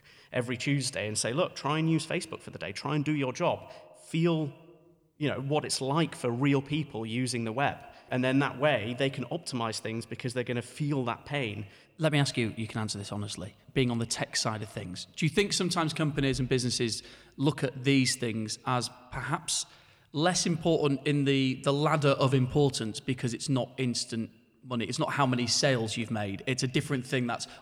every tuesday and say look try and use facebook for the day try and do your job feel you know what it's like for real people using the web and then that way they can optimize things because they're going to feel that pain let me ask you you can answer this honestly being on the tech side of things do you think sometimes companies and businesses look at these things as perhaps less important in the the ladder of importance because it's not instant Money. It's not how many sales you've made. It's a different thing. That's